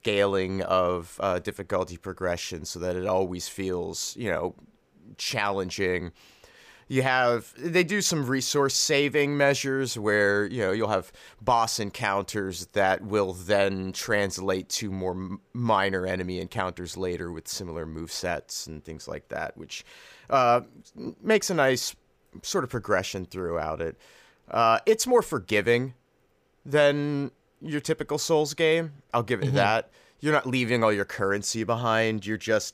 of uh, difficulty progression, so that it always feels, you know challenging you have they do some resource saving measures where you know you'll have boss encounters that will then translate to more minor enemy encounters later with similar move sets and things like that which uh, makes a nice sort of progression throughout it uh, it's more forgiving than your typical souls game i'll give it mm-hmm. that you're not leaving all your currency behind. You're just